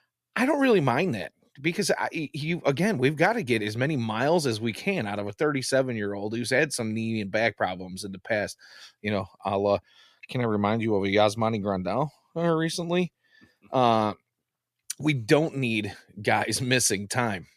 I don't really mind that because you again, we've got to get as many miles as we can out of a 37-year-old who's had some knee and back problems in the past. You know, I'll, uh, can I remind you of a Yasmani Grandel recently uh we don't need guys missing time,